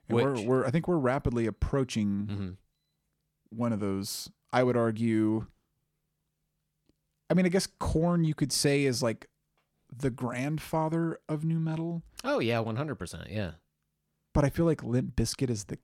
Which... we we're, we're I think we're rapidly approaching mm-hmm. one of those, I would argue I mean, I guess corn you could say is like the grandfather of New Metal. Oh yeah, one hundred percent, yeah. But I feel like Limp Biscuit is the